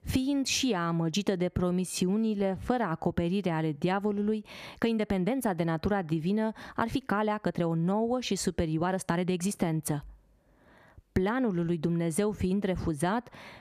fiind și ea amăgită de promisiunile fără acoperire ale diavolului că independența de natura divină ar fi calea către o nouă și superioară stare de existență planul lui Dumnezeu fiind refuzat,